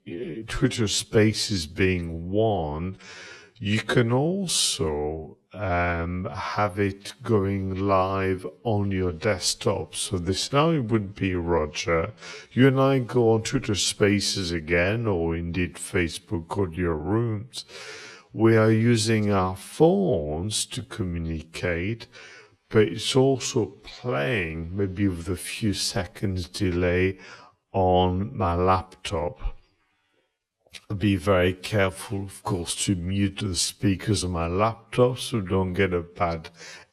Twitter Spaces being one, you can also um, have it going live on your desktop. So this now it would be Roger, you and I go on Twitter Spaces again, or indeed Facebook or your rooms. We are using our phones to communicate, but it's also playing, maybe with a few seconds delay, on my laptop be very careful of course to mute the speakers on my laptop so we don't get a bad